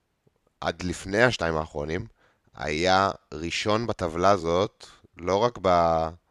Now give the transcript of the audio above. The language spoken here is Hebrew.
עד לפני השתיים האחרונים, היה ראשון בטבלה הזאת, לא רק